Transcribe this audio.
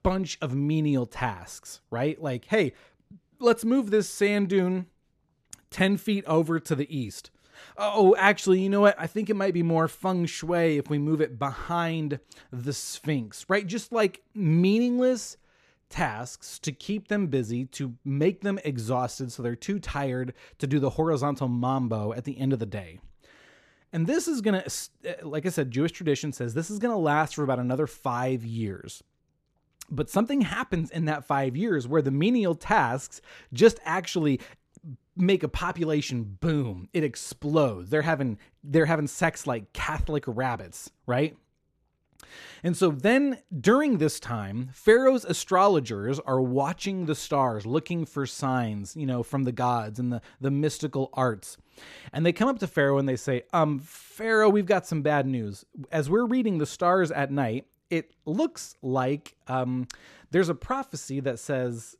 bunch of menial tasks, right? Like, hey, let's move this sand dune 10 feet over to the east. Oh, actually, you know what? I think it might be more feng shui if we move it behind the Sphinx, right? Just like meaningless tasks to keep them busy, to make them exhausted so they're too tired to do the horizontal mambo at the end of the day. And this is gonna, like I said, Jewish tradition says this is gonna last for about another five years. But something happens in that five years where the menial tasks just actually make a population boom, it explodes. They're having, they're having sex like Catholic rabbits, right? And so then during this time Pharaoh's astrologers are watching the stars looking for signs, you know, from the gods and the the mystical arts. And they come up to Pharaoh and they say, "Um Pharaoh, we've got some bad news. As we're reading the stars at night, it looks like um there's a prophecy that says